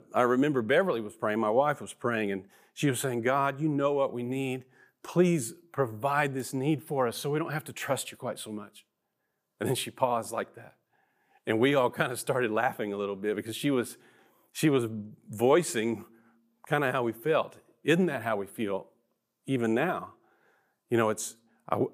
i remember beverly was praying my wife was praying and she was saying god you know what we need please provide this need for us so we don't have to trust you quite so much and then she paused like that and we all kind of started laughing a little bit because she was she was voicing kind of how we felt isn't that how we feel even now you know it's